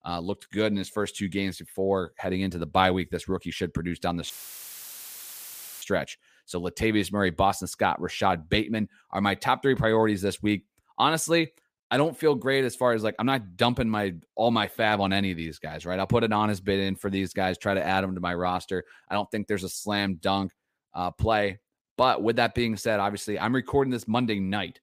Uh, looked good in his first two games before heading into the bye week. This rookie should produce down the stretch. So Latavius Murray, Boston Scott, Rashad Bateman are my top three priorities this week. Honestly, I don't feel great as far as like I'm not dumping my all my fab on any of these guys. Right, I'll put an honest bid in for these guys. Try to add them to my roster. I don't think there's a slam dunk uh, play. But with that being said, obviously I'm recording this Monday night,